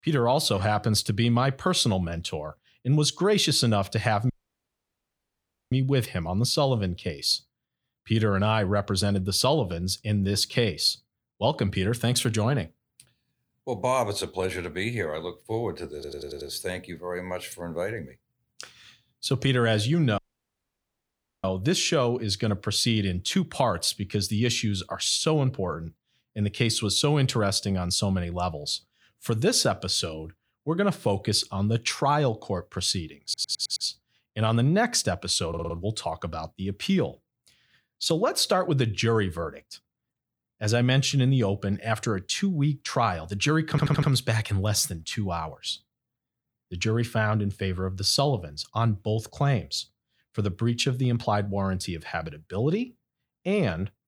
peter also happens to be my personal mentor and was gracious enough to have me with him on the sullivan case peter and i represented the sullivans in this case welcome peter thanks for joining well bob it's a pleasure to be here i look forward to this thank you very much for inviting me so peter as you know this show is going to proceed in two parts because the issues are so important and the case was so interesting on so many levels for this episode, we're going to focus on the trial court proceedings. And on the next episode, we'll talk about the appeal. So let's start with the jury verdict. As I mentioned in the open, after a two week trial, the jury comes back in less than two hours. The jury found in favor of the Sullivans on both claims for the breach of the implied warranty of habitability and